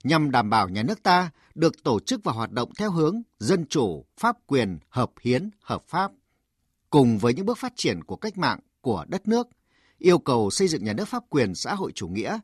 nhằm đảm bảo nhà nước ta được tổ chức và hoạt động theo hướng dân chủ, pháp quyền, hợp hiến, hợp pháp. Cùng với những bước phát triển của cách mạng của đất nước, yêu cầu xây dựng nhà nước pháp quyền xã hội chủ nghĩa